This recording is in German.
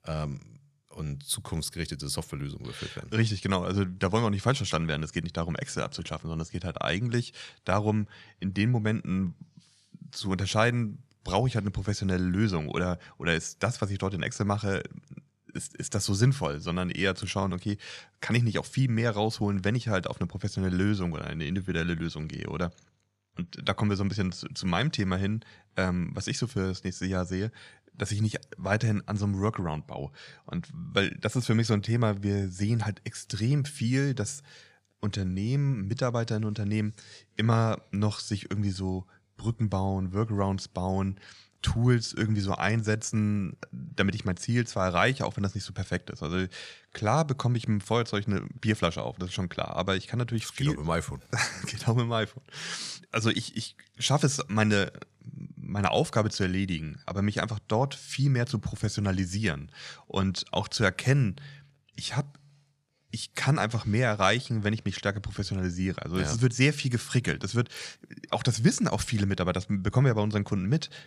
ähm, und zukunftsgerichtete Softwarelösungen geführt werden. Richtig, genau. Also, da wollen wir auch nicht falsch verstanden werden. Es geht nicht darum, Excel abzuschaffen, sondern es geht halt eigentlich darum, in den Momenten zu unterscheiden: brauche ich halt eine professionelle Lösung oder, oder ist das, was ich dort in Excel mache,. Ist, ist das so sinnvoll, sondern eher zu schauen, okay, kann ich nicht auch viel mehr rausholen, wenn ich halt auf eine professionelle Lösung oder eine individuelle Lösung gehe, oder? Und da kommen wir so ein bisschen zu, zu meinem Thema hin, ähm, was ich so für das nächste Jahr sehe, dass ich nicht weiterhin an so einem Workaround baue. Und weil das ist für mich so ein Thema, wir sehen halt extrem viel, dass Unternehmen, Mitarbeiter in Unternehmen immer noch sich irgendwie so Brücken bauen, Workarounds bauen. Tools irgendwie so einsetzen, damit ich mein Ziel zwar erreiche, auch wenn das nicht so perfekt ist. Also klar bekomme ich im Feuerzeug eine Bierflasche auf, das ist schon klar. Aber ich kann natürlich. Genau mit dem iPhone. genau mit dem iPhone. Also ich, ich schaffe es, meine, meine Aufgabe zu erledigen, aber mich einfach dort viel mehr zu professionalisieren und auch zu erkennen, ich habe. Ich kann einfach mehr erreichen, wenn ich mich stärker professionalisiere. Also ja. es wird sehr viel gefrickelt. Das wird, auch das wissen auch viele Mitarbeiter. Das bekommen wir bei unseren Kunden mit.